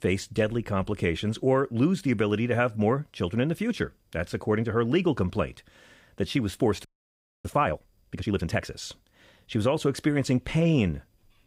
face deadly complications or lose the ability to have more children in the future. That's according to her legal complaint that she was forced to file because she lives in Texas. She was also experiencing pain